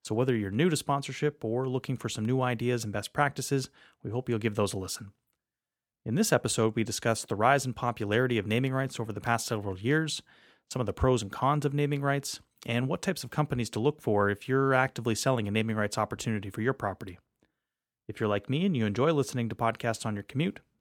So whether you're new to sponsorship or looking for some new ideas and best practices, we hope you'll give those a listen. In this episode, we discuss the rise in popularity of naming rights over the past several years, some of the pros and cons of naming rights, and what types of companies to look for if you're actively selling a naming rights opportunity for your property. If you're like me and you enjoy listening to podcasts on your commute,